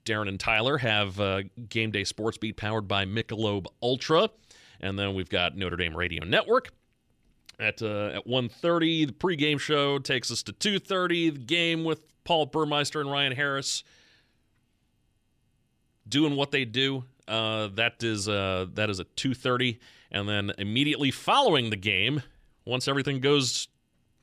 Darren and Tyler have uh, Game Day Sports Beat powered by Michelob Ultra, and then we've got Notre Dame Radio Network. At, uh, at 1.30, the pregame show takes us to 2.30, the game with Paul Burmeister and Ryan Harris doing what they do. Uh, that is uh, at 2.30, and then immediately following the game, once everything goes,